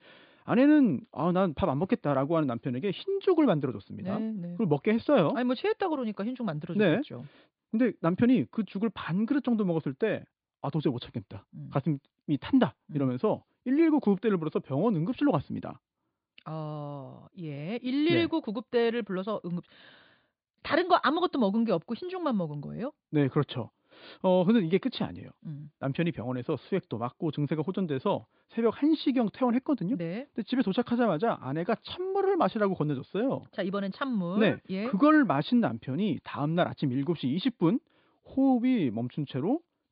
아내는 아난밥안 먹겠다라고 하는 남편에게 흰죽을 만들어줬습니다 네, 네. 그걸 먹게 했어요 아니 뭐체했다 그러니까 흰죽 만들어줬죠 네. 근데 남편이 그 죽을 반 그릇 정도 먹었을 때아 도저히 못 참겠다 음. 가슴이 탄다 이러면서 음. (119) 구급대를 불러서 병원 응급실로 갔습니다 어~ 예 (119) 네. 구급대를 불러서 응급 다른 거 아무것도 먹은 게 없고 흰죽만 먹은 거예요 네 그렇죠 어~ 근데 이게 끝이 아니에요 음. 남편이 병원에서 수액도 맞고 증세가 호전돼서 새벽 (1시경) 퇴원했거든요 네. 근데 집에 도착하자마자 아내가 찬물을 마시라고 건네줬어요 자 이번엔 찬물 네. 예. 그걸 마신 남편이 다음날 아침 (7시 20분) 호흡이 멈춘 채로